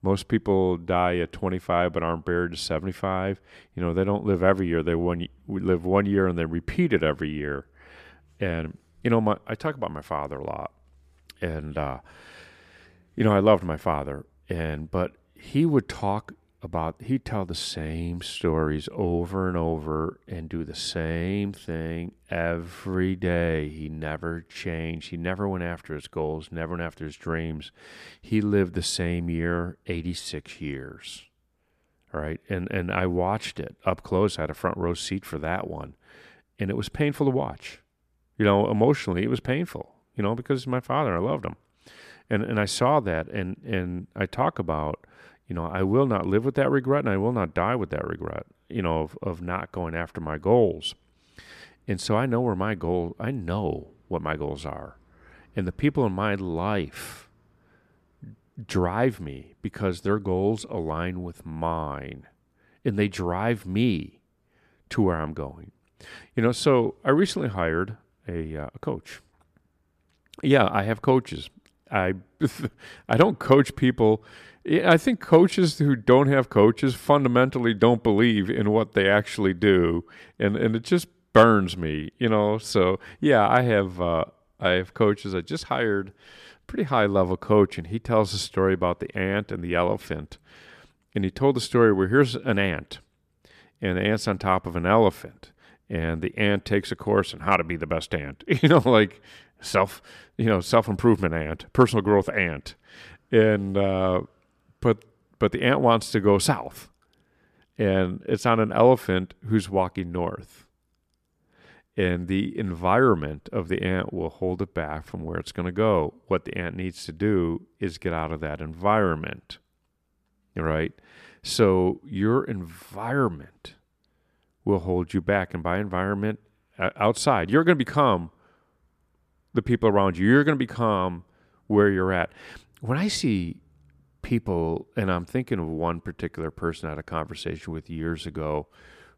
most people die at 25 but aren't buried at 75 you know they don't live every year they one, live one year and then repeat it every year and you know my, i talk about my father a lot and uh, you know i loved my father and but he would talk about he would tell the same stories over and over and do the same thing every day. He never changed. He never went after his goals. Never went after his dreams. He lived the same year, eighty six years. All right, and and I watched it up close. I had a front row seat for that one, and it was painful to watch. You know, emotionally it was painful. You know, because my father, I loved him, and and I saw that, and and I talk about you know i will not live with that regret and i will not die with that regret you know of, of not going after my goals and so i know where my goal i know what my goals are and the people in my life drive me because their goals align with mine and they drive me to where i'm going you know so i recently hired a, uh, a coach yeah i have coaches i i don't coach people yeah, I think coaches who don't have coaches fundamentally don't believe in what they actually do, and, and it just burns me, you know. So yeah, I have uh, I have coaches. I just hired, pretty high level coach, and he tells a story about the ant and the elephant, and he told the story where here's an ant, and the ants on top of an elephant, and the ant takes a course on how to be the best ant, you know, like self, you know, self improvement ant, personal growth ant, and uh, but, but the ant wants to go south. And it's on an elephant who's walking north. And the environment of the ant will hold it back from where it's going to go. What the ant needs to do is get out of that environment. Right? So your environment will hold you back. And by environment, uh, outside, you're going to become the people around you. You're going to become where you're at. When I see. People, and I'm thinking of one particular person I had a conversation with years ago